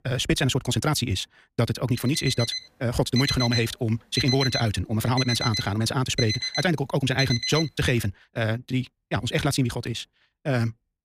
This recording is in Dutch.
spits en een soort concentratie is. Dat het ook niet voor niets is dat uh, God de moeite genomen heeft om zich in woorden te uiten, om een verhaal met mensen aan te gaan, om mensen aan te spreken. Uiteindelijk ook, ook om zijn eigen zoon te geven. Uh, die. Ja, ons echt laat zien wie God is. Um,